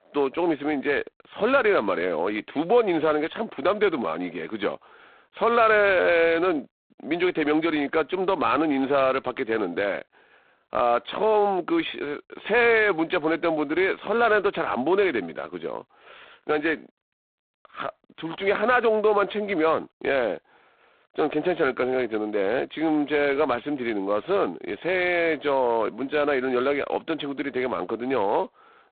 조금 있으면 이제 설날이란 말이에요. 이두번 인사하는 게참 부담돼도 많이게. 그죠? 설날에는 민족의 대명절이니까 좀더 많은 인사를 받게 되는데 아, 처음 그새 문자 보냈던 분들이 설날에도 잘안 보내게 됩니다. 그죠? 그러니까 이제 하, 둘 중에 하나 정도만 챙기면 예. 전 괜찮지 않을까 생각이 드는데 지금 제가 말씀드리는 것은 예, 새저 문자나 이런 연락이 없던 친구들이 되게 많거든요.